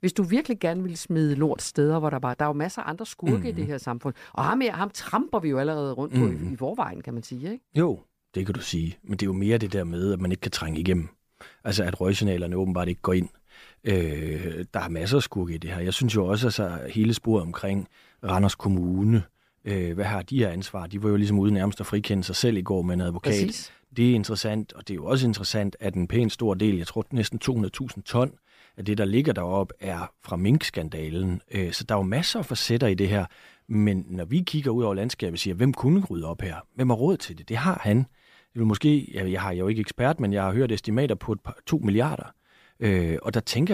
du virkelig gerne vil smide lort Steder, hvor der bare der er jo masser af andre skurke mm-hmm. i det her samfund. Og ham, ham tramper vi jo allerede rundt mm-hmm. på i forvejen, kan man sige, ikke? Jo, det kan du sige. Men det er jo mere det der med, at man ikke kan trænge igennem. Altså, at røgsignalerne åbenbart ikke går ind. Øh, der er masser af i det her. Jeg synes jo også, at altså, hele sporet omkring Randers kommune, øh, hvad har de her ansvar? De var jo ligesom ude nærmest at frikende sig selv i går med en advokat. Præcis. Det er interessant, og det er jo også interessant, at en pæn stor del, jeg tror næsten 200.000 ton, af det, der ligger derop er fra minkskandalen. Øh, så der er jo masser af facetter i det her. Men når vi kigger ud over landskabet og siger, hvem kunne rydde op her? Hvem har råd til det? Det har han. Det vil måske, jeg har jeg er jo ikke ekspert, men jeg har hørt estimater på et par to milliarder. Øh, og der